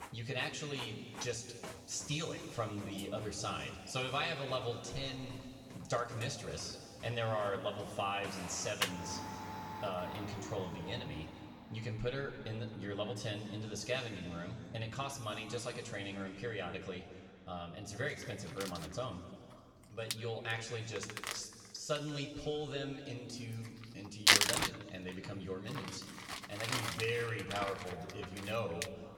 you can actually just steal it from the other side. So if I have a level 10 Dark Mistress and there are level fives and sevens uh, in control of the enemy, you can put her in your level 10 into the scavenging room and it costs money just like a training room periodically um, and it's a very expensive room on its own but you'll actually just s- suddenly pull them into into your dungeon and they become your minions and that can be very powerful if you know